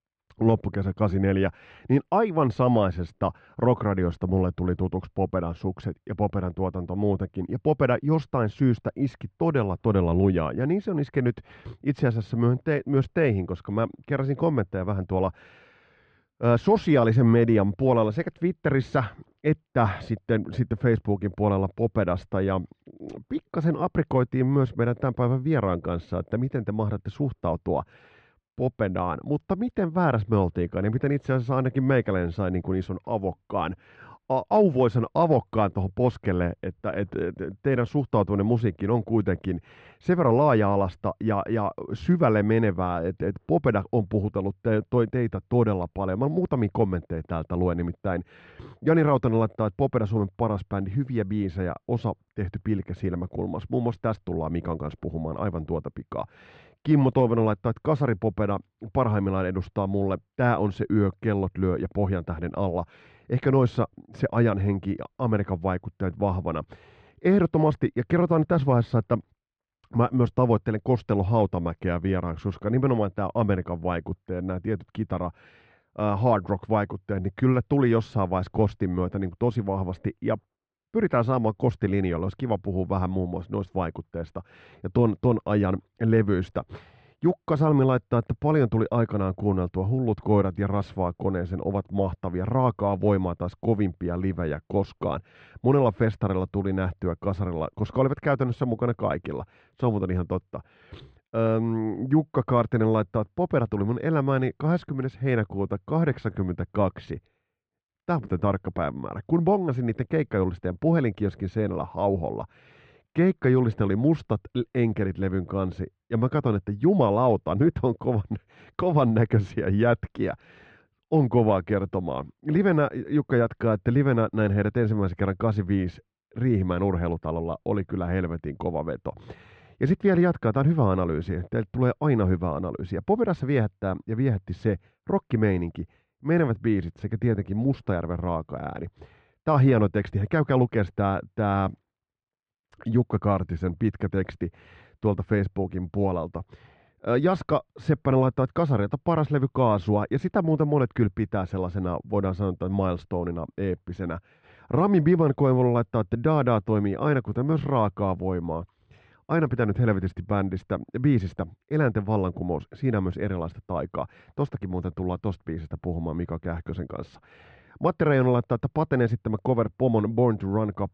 Loppukesä 84, niin aivan samaisesta rockradiosta mulle tuli tutuksi Popedan sukset ja Popedan tuotanto muutenkin. Ja Popeda jostain syystä iski todella todella lujaa. Ja niin se on iskenyt itse asiassa myös, te- myös teihin, koska mä keräsin kommentteja vähän tuolla ö, sosiaalisen median puolella sekä Twitterissä että sitten, sitten Facebookin puolella Popedasta. Ja pikkasen aprikoitiin myös meidän tämän päivän vieraan kanssa, että miten te mahdatte suhtautua. Popedaan, mutta miten väärässä me oltiinkaan ja miten itse asiassa ainakin meikäläinen sai niin kuin ison avokkaan, auvoisen avokkaan tuohon poskelle, että et, et, teidän suhtautuminen musiikkiin on kuitenkin sen verran laaja-alasta ja, ja syvälle menevää, että et Popeda on puhutellut te, toi teitä todella paljon. Mä olen muutamia kommentteja täältä luen, nimittäin Jani Rautanen laittaa, että Popeda Suomen paras bändi, hyviä biisejä, osa, tehty pilkä silmäkulmassa. Muun muassa tästä tullaan Mikan kanssa puhumaan aivan tuota pikaa. Kimmo toivon laittaa, että kasaripopeda parhaimmillaan edustaa mulle. Tää on se yö, kellot lyö ja pohjan tähden alla. Ehkä noissa se ajanhenki ja Amerikan vaikuttajat vahvana. Ehdottomasti, ja kerrotaan nyt tässä vaiheessa, että Mä myös tavoittelen Kostelo Hautamäkeä vieraaksi, koska nimenomaan tämä Amerikan vaikutteen, nämä tietyt kitara, hardrock rock vaikutteen, niin kyllä tuli jossain vaiheessa kostin myötä niin tosi vahvasti. Ja pyritään saamaan kostilinjoilla. Olisi kiva puhua vähän muun mm. muassa noista vaikutteista ja ton, ton, ajan levyistä. Jukka Salmi laittaa, että paljon tuli aikanaan kuunneltua. Hullut koirat ja rasvaa koneeseen ovat mahtavia. Raakaa voimaa taas kovimpia livejä koskaan. Monella festarilla tuli nähtyä kasarilla, koska olivat käytännössä mukana kaikilla. Se on muuten ihan totta. Öm, Jukka Kaartinen laittaa, että popera tuli mun elämäni 20. heinäkuuta 82. Tämä on mutta tarkka Kun bongasin niiden keikkajulisteen puhelinkioskin seinällä hauholla, keikkajuliste oli mustat enkerit levyn kansi, ja mä katson, että jumalauta, nyt on kovan, kovan näköisiä jätkiä. On kovaa kertomaan. Livenä, Jukka jatkaa, että livenä näin heidät ensimmäisen kerran 85 Riihimäen urheilutalolla oli kyllä helvetin kova veto. Ja sitten vielä jatkaa, tämä on hyvä analyysi. Teille tulee aina hyvä analyysiä. Poverassa viehättää ja viehetti se rokkimeininki, Menevät biisit sekä tietenkin Mustajärven raaka-ääni. Tämä on hieno teksti. Käykää lukemaan tämä Jukka Kartisen pitkä teksti tuolta Facebookin puolelta. Jaska Seppänen laittaa, että kasarilta paras levy kaasua. Ja sitä muuten monet kyllä pitää sellaisena, voidaan sanoa, että milestoneina eeppisenä. Rami Bivan voi laittaa, että Dada toimii aina kuten myös raakaa voimaa. Aina pitänyt helvetisti bändistä, biisistä. Eläinten vallankumous. Siinä on myös erilaista taikaa. Tostakin muuten tullaan tosta biisistä puhumaan Mika Kähkösen kanssa. Matti on laittaa, että sitten tämä cover Pomon Born to